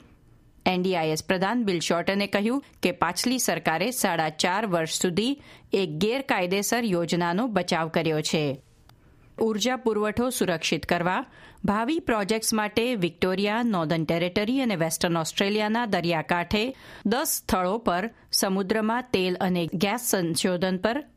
NDIS પ્રધાન bill શોટને કહ્યું કે પાછલી સરકારે સાડા ચાર વર્ષ સુધી એક ગેરકાયદેસર યોજનાનો બચાવ કર્યો છે ઉર્જા પુરવઠો સુરક્ષિત કરવા ભાવિ પ્રોજેક્ટ્સ માટે વિક્ટોરિયા નોર્ધન ટેરેટરી અને વેસ્ટર્ન ઓસ્ટ્રેલિયાના દરિયાકાંઠે દસ સ્થળો પર સમુદ્રમાં તેલ અને ગેસ સંશોધન પર